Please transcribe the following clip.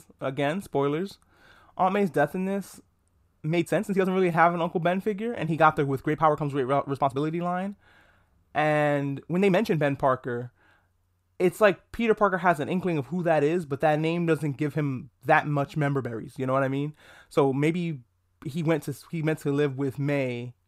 again, spoilers. Aunt May's death in this made sense since he doesn't really have an uncle ben figure and he got there with great power comes great re- responsibility line and when they mention ben parker it's like peter parker has an inkling of who that is but that name doesn't give him that much member berries. you know what i mean so maybe he went to he meant to live with may